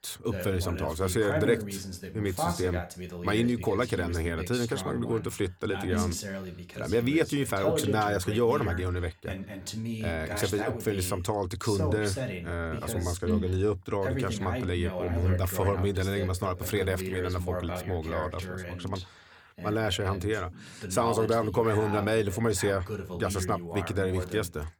uppföljningssamtal. Så jag ser direkt i mitt system, man är ju kolla karendern hela tiden, kanske man går runt och flytta lite grann. Sådär. Men jag vet ju ungefär också när jag ska göra de här grejerna i veckan. Eh, exempelvis uppföljningssamtal till kunder, eh, alltså om man ska jaga nya uppdrag, det kanske man inte lägger på måndag förmiddag, eller lägger man snarare på fredag eftermiddag när folk är lite småglada. Sådana saker. Så man, man lär sig hantera. Samma sak där, om det kommer 100 mejl, då får man ju se ganska snabbt vilket är det viktigaste.